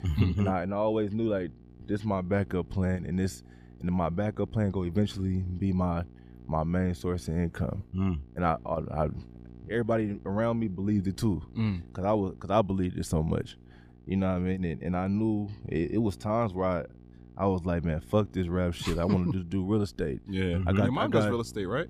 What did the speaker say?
and, I, and I always knew like this is my backup plan and this and then my backup plan going eventually be my my main source of income. Mm. And I, I, I everybody around me believed it too, mm. cause I was cause I believed it so much, you know what I mean? and, and I knew it, it was times where I. I was like, man, fuck this rap shit. I want to just do real estate. yeah, my mom I got, does real estate, right?